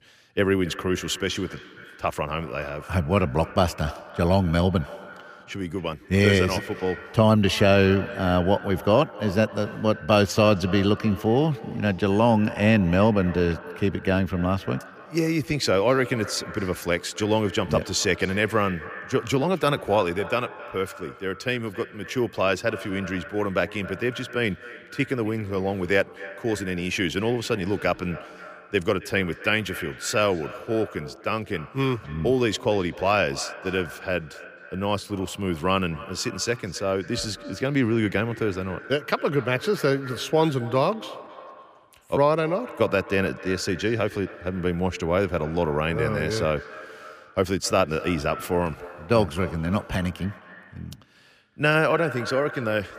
Every win's crucial, especially with the tough run home that they have. Oh, what a blockbuster. Geelong, Melbourne. Should be a good one. Yeah. Time to show uh, what we've got. Is that the, what both sides would be looking for? You know, Geelong and Melbourne to keep it going from last week? Yeah, you think so. I reckon it's a bit of a flex. Geelong have jumped yep. up to second, and everyone... Ge- Geelong have done it quietly. They've done it perfectly. They're a team who've got mature players, had a few injuries, brought them back in, but they've just been ticking the wings along without causing any issues. And all of a sudden, you look up and They've got a team with Dangerfield, Sailwood, Hawkins, Duncan, mm. all these quality players that have had a nice little smooth run and a sit sitting second. So this is it's going to be a really good game on Thursday night. Yeah, a couple of good matches. The swans and Dogs, Friday I night. Got that down at the SCG. Hopefully it hasn't been washed away. They've had a lot of rain oh, down there. Yeah. So hopefully it's starting to ease up for them. The dogs yeah. reckon they're not panicking. No, I don't think so. I reckon they,